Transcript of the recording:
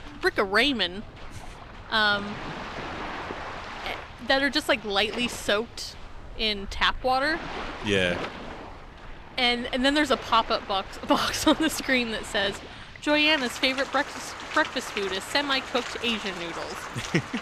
brick of Raymond, um, that are just like lightly soaked in tap water. Yeah. And and then there's a pop-up box box on the screen that says Joanna's favorite breakfast breakfast food is semi-cooked Asian noodles.